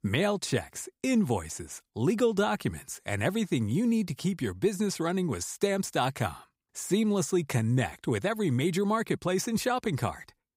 Mail checks, invoices, legal documents, and everything you need to keep your business running with Stamps.com seamlessly connect with every major marketplace and shopping cart.